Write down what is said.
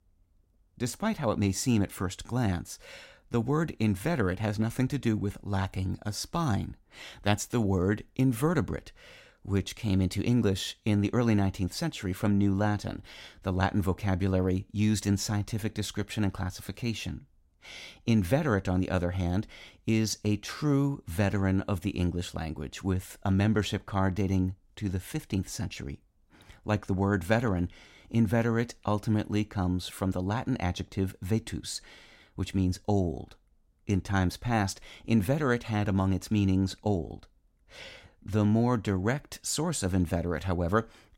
Despite how it may seem at first glance, the word inveterate has nothing to do with lacking a spine. That's the word invertebrate, which came into English in the early 19th century from New Latin, the Latin vocabulary used in scientific description and classification. Inveterate, on the other hand, is a true veteran of the English language, with a membership card dating to the 15th century. Like the word veteran, inveterate ultimately comes from the Latin adjective vetus. Which means old. In times past, inveterate had among its meanings old. The more direct source of inveterate, however,